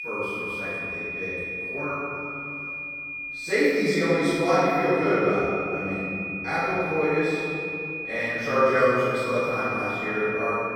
first or second day pick at corner safety is the only spot you feel good about i mean abdul-coitus and Rashard jones who missed a lot of time last year are